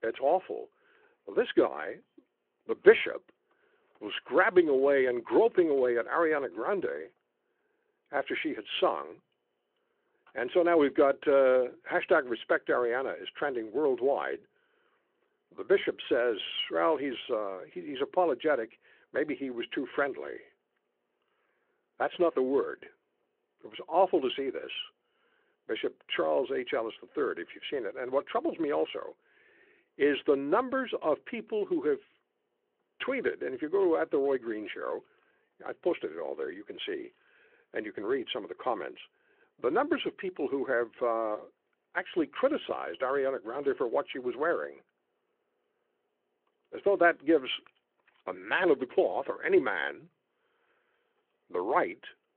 it's awful. Well, this guy, the bishop, was grabbing away and groping away at Ariana Grande. After she had sung. And so now we've got uh, hashtag respect Ariana is trending worldwide. The bishop says, well, he's, uh, he's apologetic. Maybe he was too friendly. That's not the word. It was awful to see this. Bishop Charles H. Ellis III, if you've seen it. And what troubles me also is the numbers of people who have tweeted. And if you go to at the Roy Green Show, I've posted it all there, you can see and you can read some of the comments, the numbers of people who have uh, actually criticized Ariana Grande for what she was wearing, as though that gives a man of the cloth or any man the right